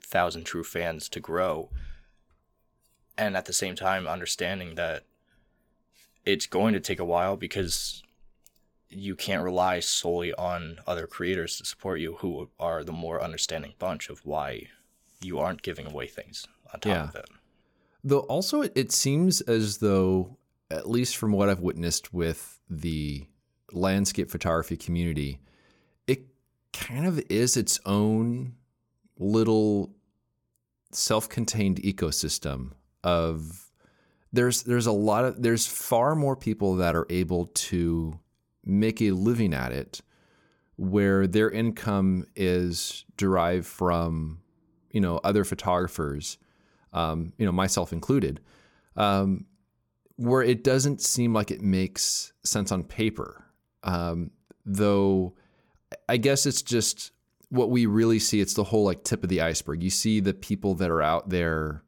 thousand true fans to grow and at the same time, understanding that it's going to take a while because you can't rely solely on other creators to support you, who are the more understanding bunch of why you aren't giving away things on top yeah. of it. Though, also, it seems as though, at least from what I've witnessed with the landscape photography community, it kind of is its own little self contained ecosystem of there's there's a lot of there's far more people that are able to make a living at it where their income is derived from you know other photographers um, you know myself included um, where it doesn't seem like it makes sense on paper um, though I guess it's just what we really see it's the whole like tip of the iceberg you see the people that are out there